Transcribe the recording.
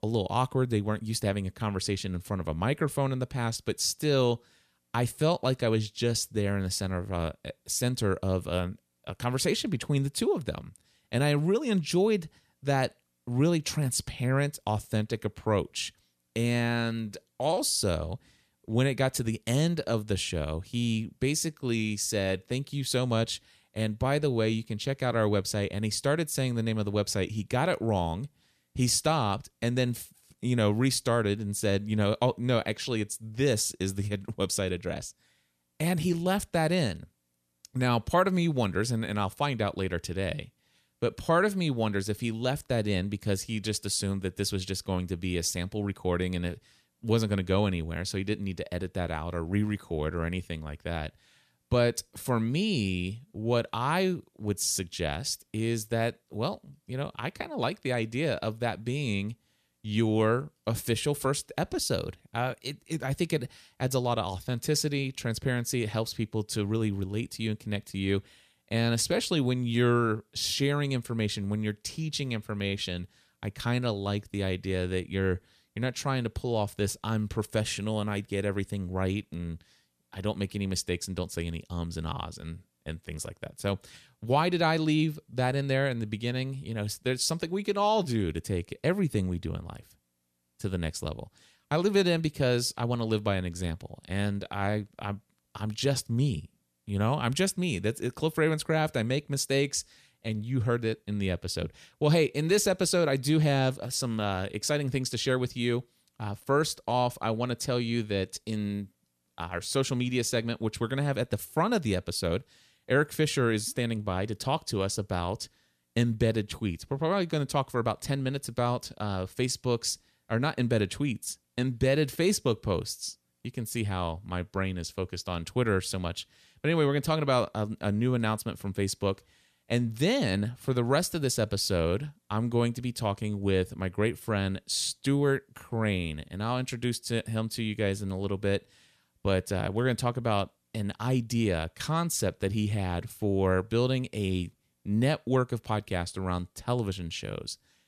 a little awkward they weren't used to having a conversation in front of a microphone in the past but still i felt like i was just there in the center of a center of a a conversation between the two of them. And I really enjoyed that really transparent, authentic approach. And also, when it got to the end of the show, he basically said, Thank you so much. And by the way, you can check out our website. And he started saying the name of the website. He got it wrong. He stopped and then, you know, restarted and said, You know, oh, no, actually, it's this is the website address. And he left that in. Now, part of me wonders, and, and I'll find out later today, but part of me wonders if he left that in because he just assumed that this was just going to be a sample recording and it wasn't going to go anywhere. So he didn't need to edit that out or re record or anything like that. But for me, what I would suggest is that, well, you know, I kind of like the idea of that being. Your official first episode. Uh, it, it, I think it adds a lot of authenticity, transparency. It helps people to really relate to you and connect to you, and especially when you're sharing information, when you're teaching information. I kind of like the idea that you're you're not trying to pull off this. I'm professional and I get everything right and I don't make any mistakes and don't say any ums and ahs and and things like that so why did i leave that in there in the beginning you know there's something we can all do to take everything we do in life to the next level i leave it in because i want to live by an example and i I'm, I'm just me you know i'm just me that's cliff ravenscraft i make mistakes and you heard it in the episode well hey in this episode i do have some uh, exciting things to share with you uh, first off i want to tell you that in our social media segment which we're going to have at the front of the episode Eric Fisher is standing by to talk to us about embedded tweets. We're probably going to talk for about 10 minutes about uh, Facebook's, or not embedded tweets, embedded Facebook posts. You can see how my brain is focused on Twitter so much. But anyway, we're going to talk about a, a new announcement from Facebook. And then for the rest of this episode, I'm going to be talking with my great friend, Stuart Crane. And I'll introduce to him to you guys in a little bit. But uh, we're going to talk about. An idea, concept that he had for building a network of podcasts around television shows.